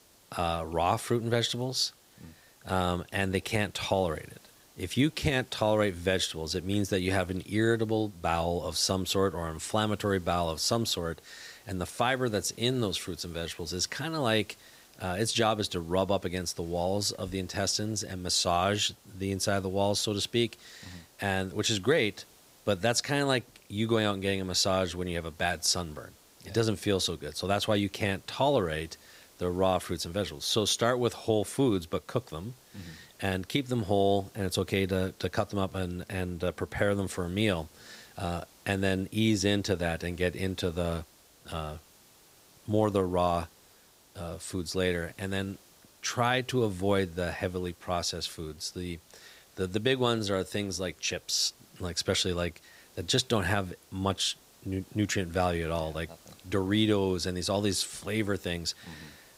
uh, raw fruit and vegetables mm-hmm. um, and they can't tolerate it if you can't tolerate vegetables it means that you have an irritable bowel of some sort or inflammatory bowel of some sort and the fiber that's in those fruits and vegetables is kind of like uh, its job is to rub up against the walls of the intestines and massage the inside of the walls so to speak mm-hmm. and which is great but that's kind of like you going out and getting a massage when you have a bad sunburn yeah. it doesn't feel so good so that's why you can't tolerate the raw fruits and vegetables, so start with whole foods, but cook them mm-hmm. and keep them whole and it 's okay to to cut them up and and uh, prepare them for a meal uh, and then ease into that and get into the uh, more the raw uh, foods later and then try to avoid the heavily processed foods the, the The big ones are things like chips like especially like that just don't have much nu- nutrient value at all yeah, like Doritos and these all these flavor things. Mm-hmm.